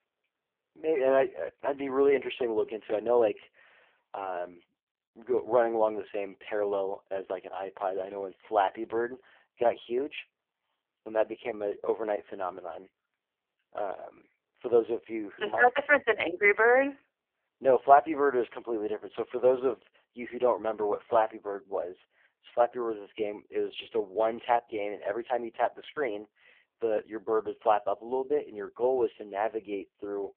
Maybe. And I, that'd be really interesting to look into. I know like, um, Go, running along the same parallel as like an ipod i know when flappy bird got huge when that became an overnight phenomenon um, for those of you who is might- that different than angry bird no flappy bird was completely different so for those of you who don't remember what flappy bird was flappy bird was this game it was just a one tap game and every time you tap the screen the your bird would flap up a little bit and your goal was to navigate through